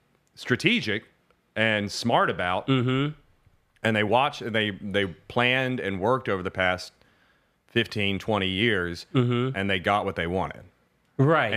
strategic and smart about mm-hmm. and they watched and they, they planned and worked over the past 15 20 years mm-hmm. and they got what they wanted right